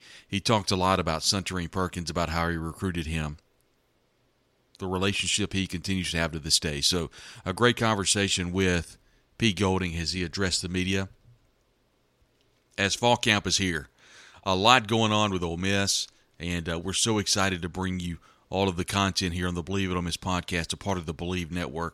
he talked a lot about Suntering Perkins, about how he recruited him, the relationship he continues to have to this day. So a great conversation with Pete Golding as he addressed the media as fall camp is here. A lot going on with Ole Miss, and uh, we're so excited to bring you all of the content here on the Believe It Ole Miss podcast, a part of the Believe